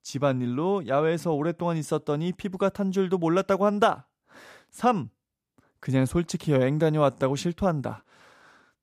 집안일로 야외에서 오랫동안 있었더니 피부가 탄 줄도 몰랐다고 한다. 3 그냥 솔직히 여행 다녀왔다고 실토한다.